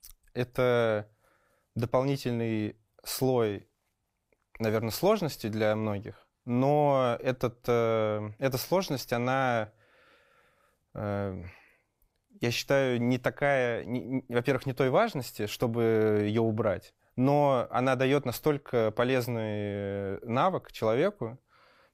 это дополнительный слой, наверное, сложности для многих. Но эта сложность, она... Я считаю не такая, не, во-первых, не той важности, чтобы ее убрать, но она дает настолько полезный навык человеку,